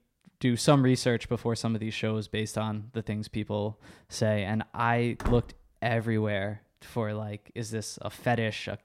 do some research before some of these shows based on the things people say. And I looked everywhere for, like, is this a fetish, a